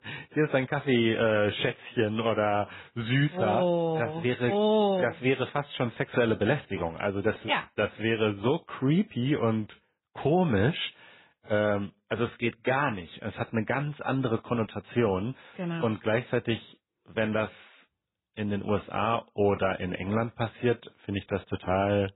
hier ist dein Kaffeeschätzchen äh, oder süßer, oh, das wäre oh. das wäre fast schon sexuelle Belästigung. Also das ja. das wäre so creepy und komisch. Ähm, also es geht gar nicht. Es hat eine ganz andere Konnotation genau. und gleichzeitig wenn das in den USA oder in England passiert, finde ich das total